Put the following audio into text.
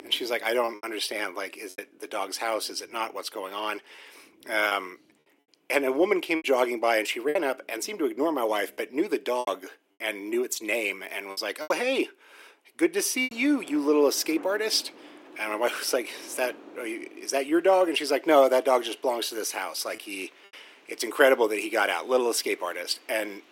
And she's like, I don't understand, like, is it the dog's house? Is it not? What's going on? Um, and a woman came jogging by and she ran up and seemed to ignore my wife, but knew the dog and knew its name and was like, oh, hey good to see you, you little escape artist. And my wife was like, is that, is that your dog? And she's like, no, that dog just belongs to this house. Like he, it's incredible that he got out little escape artist. And,